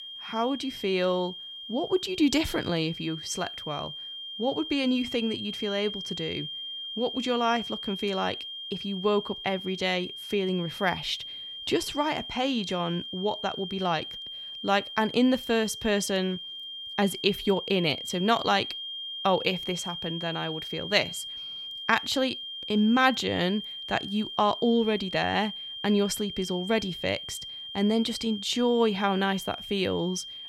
How would you feel? What would you do differently if you slept well? What would be a new thing that you'd feel able to do? What would your life look and feel like if you woke up every day feeling refreshed? Just write a page on what that will be like, like, and in the first person as if you're in it. So, not like, oh, if this happened, then I would feel this. Actually, imagine that you are already there and your sleep is already fixed, and then just enjoy how nice that feels